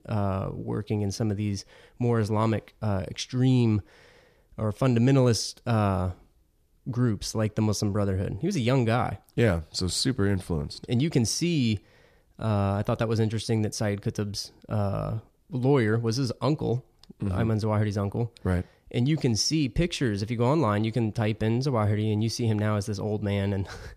uh, working in some of these more Islamic uh, extreme or fundamentalist uh, groups like the Muslim Brotherhood. He was a young guy. Yeah. So super influenced. And you can see. Uh, I thought that was interesting that saeed uh lawyer was his uncle, mm-hmm. Ayman Zawahiri's uncle. Right. And you can see pictures if you go online. You can type in Zawahiri and you see him now as this old man. And